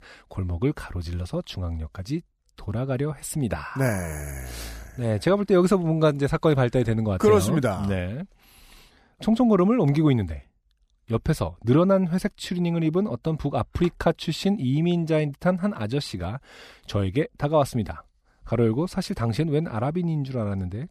골목을 가로질러서 중앙역까지 돌아가려 했습니다. 네. 네, 제가 볼때 여기서 뭔가 이제 사건이 발달이 되는 것 같아요. 그렇습니다. 네. 총총 걸음을 옮기고 있는데, 옆에서 늘어난 회색 트리닝을 입은 어떤 북아프리카 출신 이민자인 듯한 한 아저씨가 저에게 다가왔습니다. 가로열고 사실 당신은 웬 아랍인인 줄 알았는데